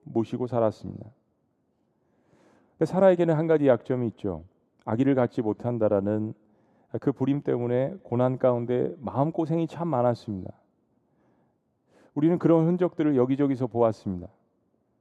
모시고 살았습니다. 근데 사라에게는 한 가지 약점이 있죠. 아기를 갖지 못한다라는 그 불임 때문에 고난 가운데 마음 고생이 참 많았습니다. 우리는 그런 흔적들을 여기저기서 보았습니다.